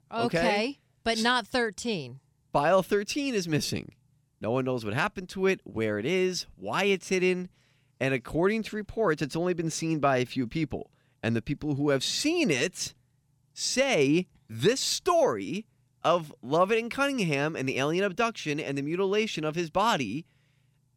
Okay. okay but St- not 13. File 13 is missing. No one knows what happened to it, where it is, why it's hidden, and according to reports it's only been seen by a few people. And the people who have seen it say this story of Lovett and Cunningham and the alien abduction and the mutilation of his body